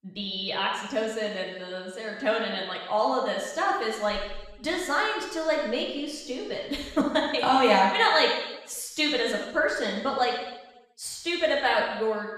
the oxytocin and the serotonin and like all of this stuff is like Designed to like make you stupid. like, oh yeah. We're I mean, not like stupid as a person, but like stupid about your